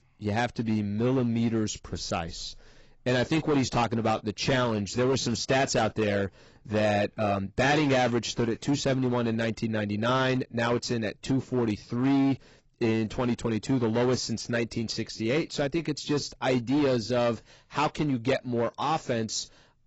you have to be millimeters precise. And I think what he's talking about, the challenge, there were some stats out there that um, batting average stood at two seventy one in nineteen ninety nine, now it's in at two forty three in twenty twenty two, the lowest since nineteen sixty eight. So I think it's just ideas of how can you get more offense.